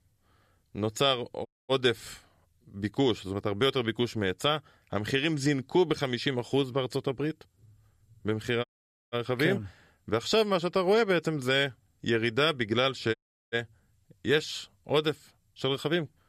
נוצר עודף ביקוש, זאת אומרת הרבה יותר ביקוש מהיצע, המחירים זינקו ב-50% בארצות הברית, במחירי הרכבים, כן. ועכשיו מה שאתה רואה בעצם זה... ירידה בגלל שיש עודף של רכבים,